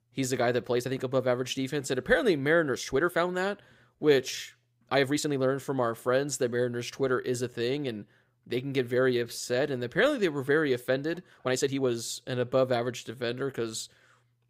he's a guy that plays, I think, above average defense, and apparently Mariners Twitter found that, which. I have recently learned from our friends that Mariners Twitter is a thing, and they can get very upset. And apparently, they were very offended when I said he was an above-average defender, because